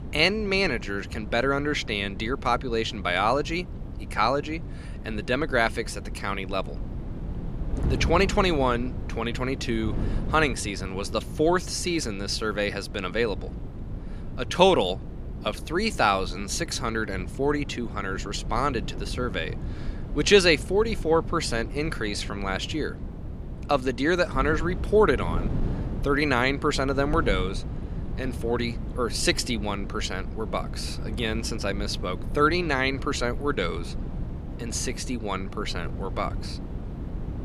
and managers can better understand deer population biology. Ecology, and the demographics at the county level. The 2021 2022 hunting season was the fourth season this survey has been available. A total of 3,642 hunters responded to the survey, which is a 44% increase from last year. Of the deer that hunters reported on, 39% of them were does and 40 or 61% were bucks. Again, since I misspoke, 39% were does and 61% were bucks.